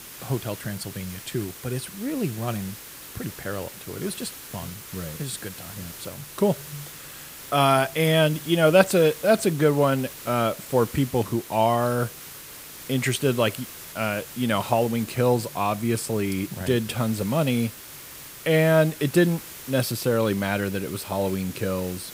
hotel transylvania 2 but it's really running pretty parallel to it it was just fun right it was just a good time yeah so cool uh, and you know that's a that's a good one uh, for people who are interested like uh, you know halloween kills obviously right. did tons of money and it didn't Necessarily matter that it was Halloween kills